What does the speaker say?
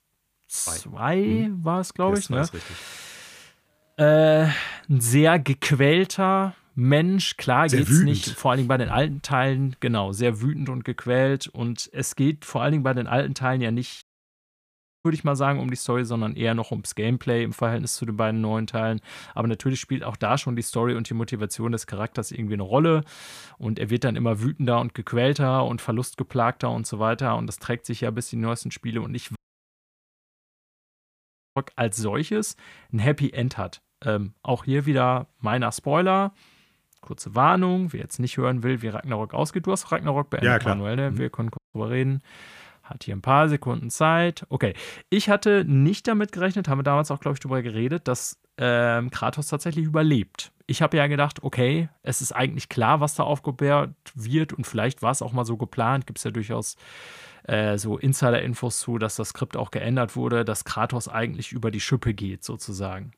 mhm. war es, glaube ich, ne? äh, ein sehr gequälter Mensch, klar geht's nicht, vor allen Dingen bei den alten Teilen, genau, sehr wütend und gequält und es geht vor allen Dingen bei den alten Teilen ja nicht würde ich mal sagen, um die Story, sondern eher noch ums Gameplay im Verhältnis zu den beiden neuen Teilen. Aber natürlich spielt auch da schon die Story und die Motivation des Charakters irgendwie eine Rolle und er wird dann immer wütender und gequälter und verlustgeplagter und so weiter und das trägt sich ja bis die neuesten Spiele und ich war Ragnarok als solches ein Happy End hat. Ähm, auch hier wieder meiner Spoiler, kurze Warnung, wer jetzt nicht hören will, wie Ragnarok ausgeht, du hast Ragnarok beendet, ja, klar. Manuel, wir können kurz drüber reden, hat hier ein paar Sekunden Zeit, okay. Ich hatte nicht damit gerechnet, haben wir damals auch, glaube ich, darüber geredet, dass ähm, Kratos tatsächlich überlebt. Ich habe ja gedacht, okay, es ist eigentlich klar, was da aufgebehrt wird und vielleicht war es auch mal so geplant, gibt es ja durchaus äh, so Insider-Infos zu, dass das Skript auch geändert wurde, dass Kratos eigentlich über die Schippe geht, sozusagen.